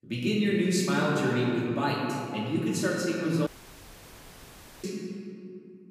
Begin your new smile journey with Bite, and you could start seeing results weeks.